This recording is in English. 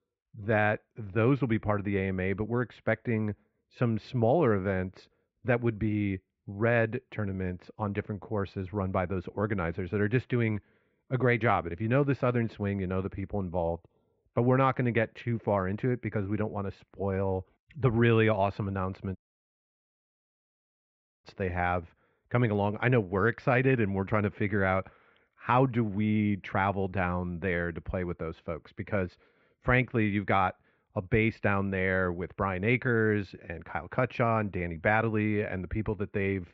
that those will be part of the AMA, but we're expecting some smaller events that would be red tournaments on different courses run by those organizers that are just doing a great job. And if you know the Southern Swing, you know the people involved, but we're not going to get too far into it because we don't want to spoil the really awesome announcements they have coming along. I know we're excited and we're trying to figure out how do we travel down there to play with those folks? Because frankly, you've got a base down there with Brian Akers and Kyle Cutshaw and Danny Baddeley and the people that they've